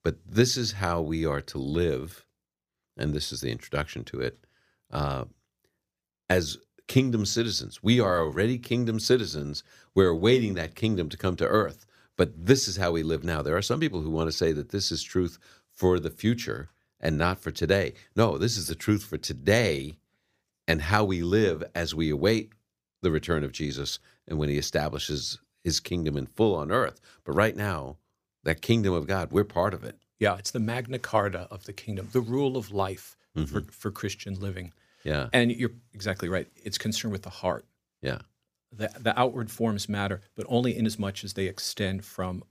But this is how we are to live, and this is the introduction to it, uh, as kingdom citizens. We are already kingdom citizens. We're awaiting that kingdom to come to earth. But this is how we live now. There are some people who want to say that this is truth for the future and not for today. No, this is the truth for today and how we live as we await the return of Jesus and when he establishes his kingdom in full on earth. But right now, that kingdom of God, we're part of it. Yeah, it's the magna carta of the kingdom, the rule of life mm-hmm. for, for Christian living. Yeah. And you're exactly right. It's concerned with the heart. Yeah. The, the outward forms matter, but only in as much as they extend from